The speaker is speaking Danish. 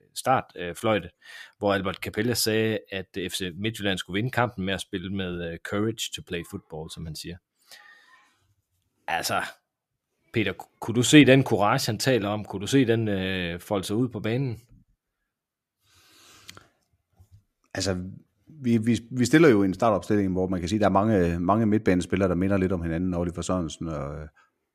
start, uh, fløjt, hvor Albert Capella sagde, at FC Midtjylland skulle vinde kampen med at spille med uh, courage to play football, som han siger. Altså, Peter, kunne du se den courage, han taler om? Kunne du se den uh, folde sig ud på banen? Altså, vi, vi, vi, stiller jo en startopstilling, hvor man kan sige, at der er mange, mange midtbanespillere, der minder lidt om hinanden. Oliver Sørensen og uh,